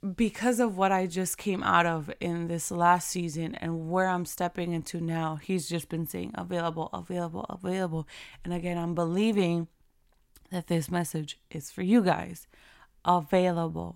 because of what I just came out of in this last season and where I'm stepping into now, he's just been saying, available, available, available. And again, I'm believing that this message is for you guys. Available.